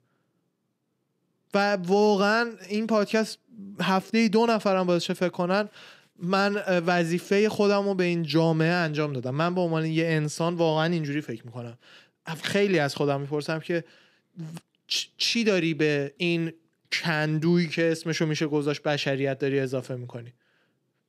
و واقعا این پادکست هفته دو نفرم باز چه فکر کنن من وظیفه خودم رو به این جامعه انجام دادم من به عنوان یه انسان واقعا اینجوری فکر میکنم خیلی از خودم میپرسم که چ- چی داری به این چندویی که اسمشو میشه گذاشت بشریت داری اضافه